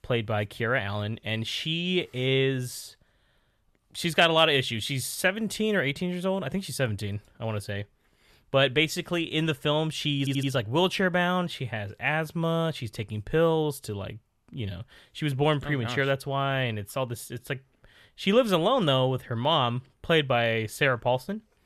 played by Kira Allen, and she is. She's got a lot of issues. She's seventeen or eighteen years old. I think she's seventeen. I want to say, but basically in the film, she's like wheelchair bound. She has asthma. She's taking pills to like, you know, she was born premature. That's why. And it's all this. It's like she lives alone though with her mom, played by Sarah Paulson.